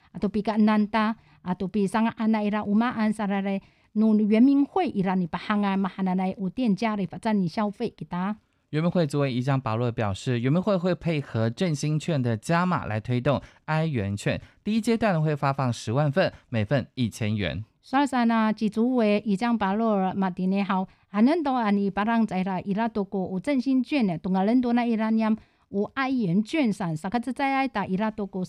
atau i k a nanta atau i s a n g a anaira u m a an s a n a nu y u i n g h i i a ni bahang an mana le u 店家 le b a i 消费 geta y n i 作为一张宝乐表示 y u a 会配合振兴券的加码来推动哀元券，第一阶段会发放十万份，每份一千元。沙山啊，是组会二张八路嘛？店内号还能到安尼，别人在台伊拉多过有真心卷的，同个人都那伊拉念有哀怨卷上，啥个只在爱打伊拉多过